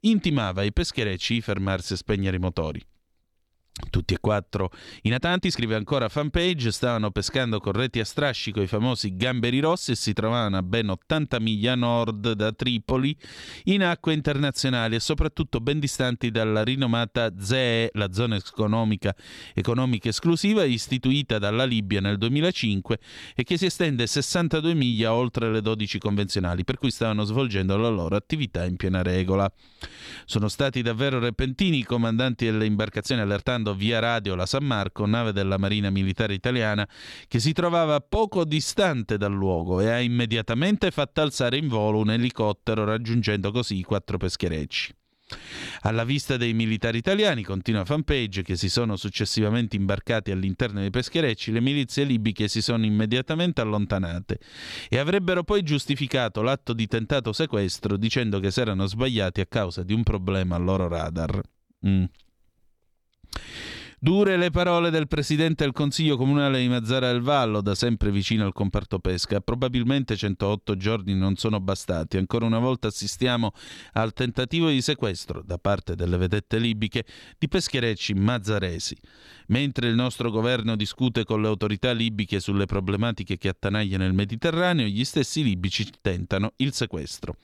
intimava i pescherecci di fermarsi e spegnere i motori. Tutti e quattro i natanti, scrive ancora fanpage, stavano pescando con reti a strascico i famosi “Gamberi Rossi” e si trovavano a ben 80 miglia nord da Tripoli in acque internazionali e soprattutto ben distanti dalla rinomata ZEE, la zona economica, economica esclusiva istituita dalla Libia nel 2005 e che si estende 62 miglia oltre le 12 convenzionali, per cui stavano svolgendo la loro attività in piena regola. Sono stati davvero repentini i comandanti delle imbarcazioni Allertando via radio la San Marco, nave della marina militare italiana, che si trovava poco distante dal luogo e ha immediatamente fatto alzare in volo un elicottero raggiungendo così i quattro pescherecci. Alla vista dei militari italiani, continua fanpage, che si sono successivamente imbarcati all'interno dei pescherecci, le milizie libiche si sono immediatamente allontanate e avrebbero poi giustificato l'atto di tentato sequestro, dicendo che si erano sbagliati a causa di un problema al loro radar. Mm. Dure le parole del presidente del consiglio comunale di Mazzara al Vallo, da sempre vicino al comparto pesca. Probabilmente 108 giorni non sono bastati. Ancora una volta, assistiamo al tentativo di sequestro da parte delle vedette libiche di pescherecci mazzaresi. Mentre il nostro governo discute con le autorità libiche sulle problematiche che attanagliano nel Mediterraneo, gli stessi libici tentano il sequestro.